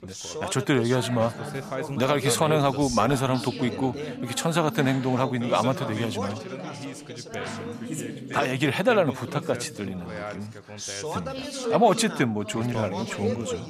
야, 절대로 얘기하지 마. 내가 이렇게 선행하고 많은 사람 돕고 있고 이렇게 천사 같은 행동을 하고 있는 거 아무한테도 얘기하지 마. 다 얘기를 해달라는 부탁같이 들리는 느낌은 듭니다. 아, 무뭐 어쨌든 뭐 좋은 일을 하는 건 좋은 거죠.